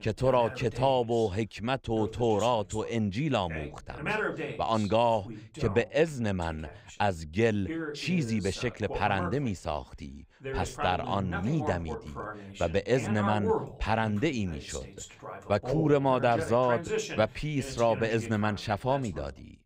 که تو را کتاب و حکمت و تورات و انجیل آموختم و آنگاه که به اذن من از گل چیزی به شکل پرنده می ساختی پس در آن می دمیدی و به اذن من پرنده ای می شد و کور مادرزاد و پیس را به اذن من شفا می دادی